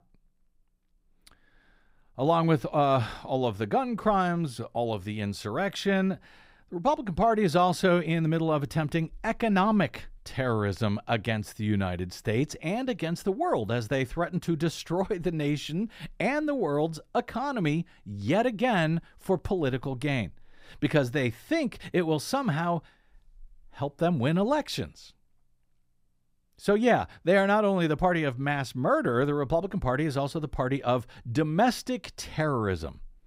Along with uh, all of the gun crimes, all of the insurrection, the Republican Party is also in the middle of attempting economic terrorism against the United States and against the world as they threaten to destroy the nation and the world's economy yet again for political gain. Because they think it will somehow help them win elections. So, yeah, they are not only the party of mass murder, the Republican Party is also the party of domestic terrorism.